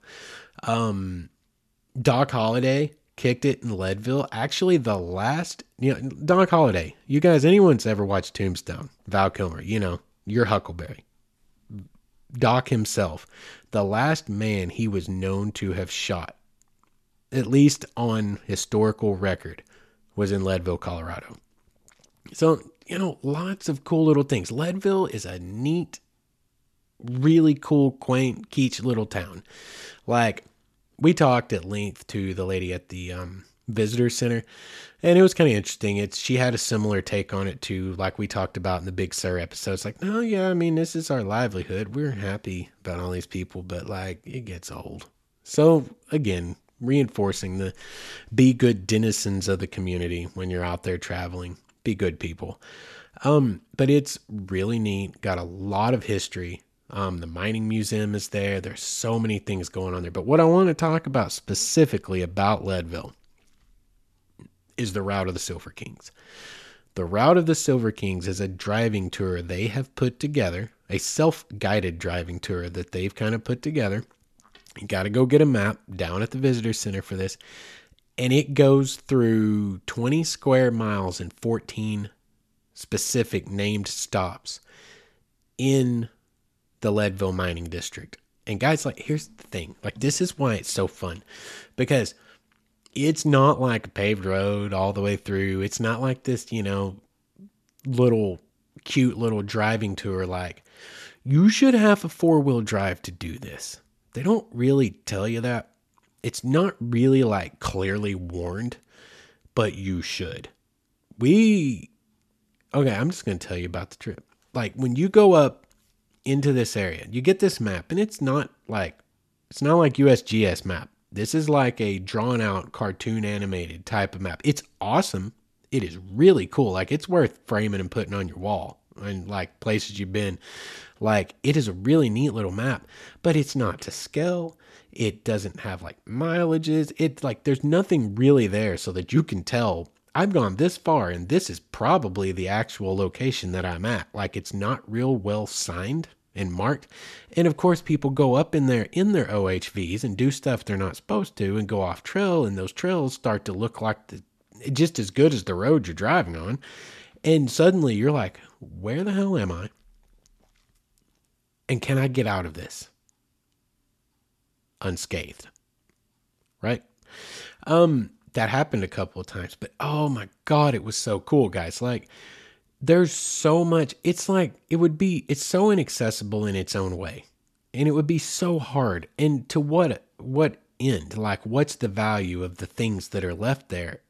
Um, Doc Holliday. Kicked it in Leadville. Actually, the last, you know, Doc Holliday, you guys, anyone's ever watched Tombstone, Val Kilmer, you know, you're Huckleberry. Doc himself, the last man he was known to have shot, at least on historical record, was in Leadville, Colorado. So, you know, lots of cool little things. Leadville is a neat, really cool, quaint, keech little town. Like, we talked at length to the lady at the um, visitor center, and it was kind of interesting. It's, she had a similar take on it to, like, we talked about in the Big Sur episodes. Like, no, oh, yeah, I mean, this is our livelihood. We're happy about all these people, but, like, it gets old. So, again, reinforcing the be good denizens of the community when you're out there traveling, be good people. Um, but it's really neat, got a lot of history. Um, the mining museum is there there's so many things going on there but what i want to talk about specifically about leadville is the route of the silver kings the route of the silver kings is a driving tour they have put together a self-guided driving tour that they've kind of put together you gotta go get a map down at the visitor center for this and it goes through 20 square miles and 14 specific named stops in the Leadville mining district, and guys, like, here's the thing like, this is why it's so fun because it's not like a paved road all the way through, it's not like this, you know, little cute little driving tour. Like, you should have a four wheel drive to do this. They don't really tell you that, it's not really like clearly warned, but you should. We okay, I'm just gonna tell you about the trip, like, when you go up. Into this area, you get this map, and it's not like it's not like USGS map. This is like a drawn out cartoon animated type of map. It's awesome, it is really cool. Like, it's worth framing and putting on your wall and like places you've been. Like, it is a really neat little map, but it's not to scale, it doesn't have like mileages. It's like there's nothing really there so that you can tell I've gone this far and this is probably the actual location that I'm at. Like, it's not real well signed. And marked, and of course, people go up in there in their o h v s and do stuff they're not supposed to, and go off trail, and those trails start to look like the just as good as the road you're driving on, and suddenly you're like, "Where the hell am I, and can I get out of this unscathed right um, that happened a couple of times, but oh my God, it was so cool, guys like. There's so much, it's like it would be it's so inaccessible in its own way. And it would be so hard. And to what what end? Like what's the value of the things that are left there?